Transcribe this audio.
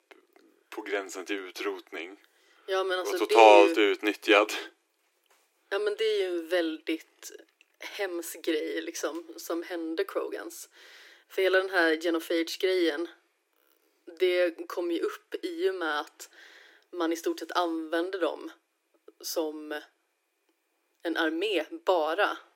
på gränsen till utrotning. Ja men alltså, Och totalt ju... utnyttjad. Ja men det är ju en väldigt hemsk grej liksom som händer Krogans. För hela den här Genofage-grejen. Det kom ju upp i och med att man i stort sett använder dem. Som en armé bara.